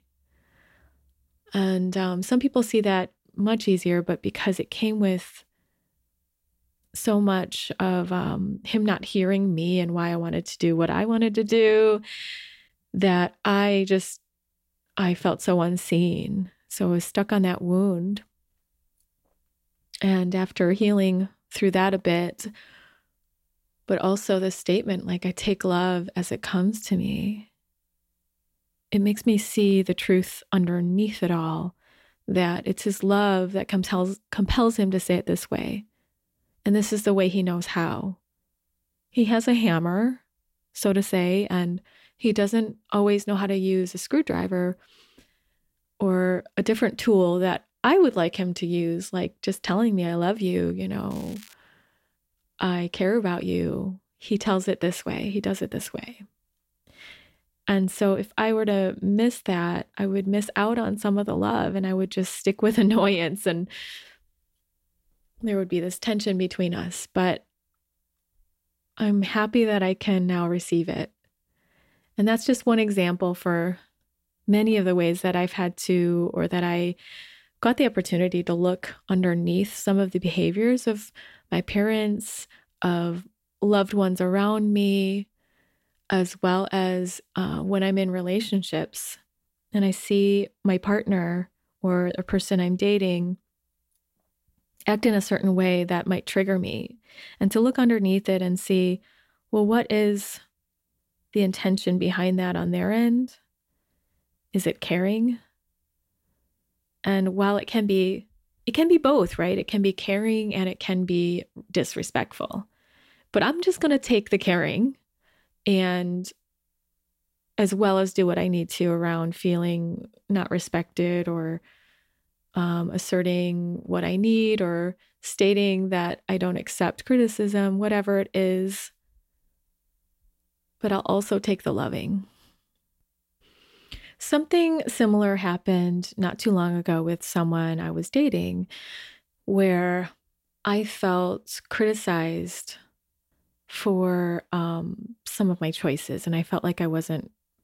and um, some people see that much easier but because it came with so much of um, him not hearing me and why i wanted to do what i wanted to do that i just i felt so unseen so i was stuck on that wound and after healing through that a bit but also the statement like i take love as it comes to me it makes me see the truth underneath it all that it's his love that compels him to say it this way and this is the way he knows how. He has a hammer, so to say, and he doesn't always know how to use a screwdriver or a different tool that I would like him to use, like just telling me, I love you, you know, I care about you. He tells it this way, he does it this way. And so, if I were to miss that, I would miss out on some of the love and I would just stick with annoyance and. There would be this tension between us, but I'm happy that I can now receive it. And that's just one example for many of the ways that I've had to, or that I got the opportunity to look underneath some of the behaviors of my parents, of loved ones around me, as well as uh, when I'm in relationships and I see my partner or a person I'm dating act in a certain way that might trigger me and to look underneath it and see well what is the intention behind that on their end is it caring and while it can be it can be both right it can be caring and it can be disrespectful but i'm just going to take the caring and as well as do what i need to around feeling not respected or um, asserting what I need or stating that I don't accept criticism, whatever it is, but I'll also take the loving. Something similar happened not too long ago with someone I was dating where I felt criticized for um, some of my choices and I felt like I wasn't